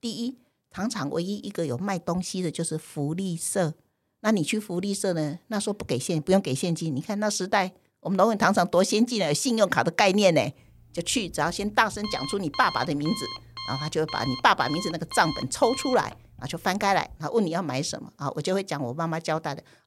第一，糖厂唯一一个有卖东西的，就是福利社。那你去福利社呢？那时候不给现，不用给现金。你看那时代，我们龙运糖厂多先进啊，有信用卡的概念呢、欸。就去，只要先大声讲出你爸爸的名字，然后他就会把你爸爸名字那个账本抽出来，然后就翻开来，然后问你要买什么啊？然后我就会讲我妈妈交代的